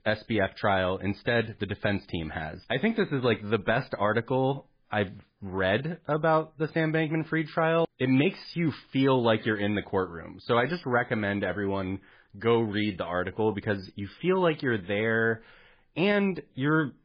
SBF trial. Instead, the defense team has. I think this is like the best article I've read about the Sam Bankman Fried trial. It makes you feel like you're in the courtroom. So I just recommend everyone go read the article because you feel like you're there and you're